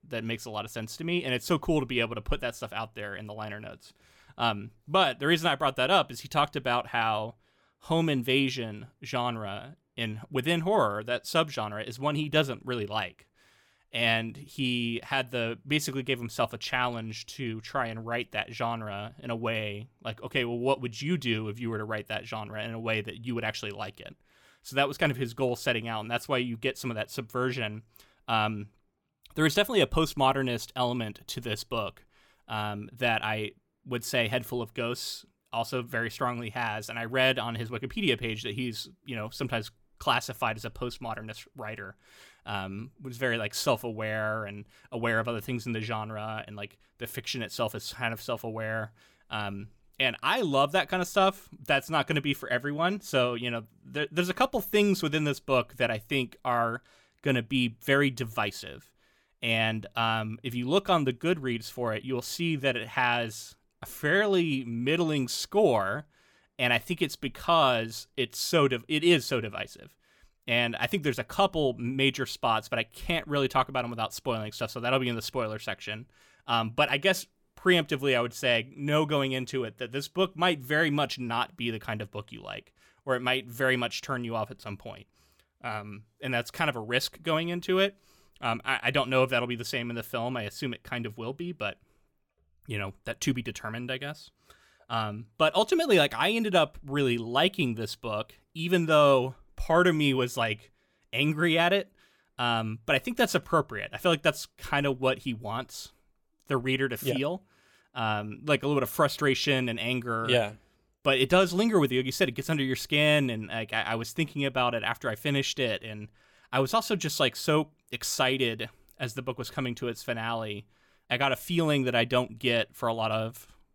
that makes a lot of sense to me and it's so cool to be able to put that stuff out there in the liner notes um, but the reason i brought that up is he talked about how home invasion genre in within horror that subgenre is one he doesn't really like and he had the basically gave himself a challenge to try and write that genre in a way like okay well what would you do if you were to write that genre in a way that you would actually like it so that was kind of his goal setting out and that's why you get some of that subversion um, there is definitely a postmodernist element to this book um, that i would say headful of ghosts also very strongly has and i read on his wikipedia page that he's you know sometimes classified as a postmodernist writer um, was very like self-aware and aware of other things in the genre and like the fiction itself is kind of self-aware um, and i love that kind of stuff that's not going to be for everyone so you know there, there's a couple things within this book that i think are going to be very divisive and um, if you look on the goodreads for it you'll see that it has a fairly middling score and I think it's because it's so div- it is so divisive, and I think there's a couple major spots, but I can't really talk about them without spoiling stuff. So that'll be in the spoiler section. Um, but I guess preemptively, I would say no going into it that this book might very much not be the kind of book you like, or it might very much turn you off at some point, point. Um, and that's kind of a risk going into it. Um, I-, I don't know if that'll be the same in the film. I assume it kind of will be, but you know that to be determined, I guess. Um, but ultimately, like I ended up really liking this book, even though part of me was like angry at it. Um, but I think that's appropriate. I feel like that's kind of what he wants the reader to feel, yeah. um, like a little bit of frustration and anger. Yeah. But it does linger with you. You said it gets under your skin, and like I-, I was thinking about it after I finished it, and I was also just like so excited as the book was coming to its finale. I got a feeling that I don't get for a lot of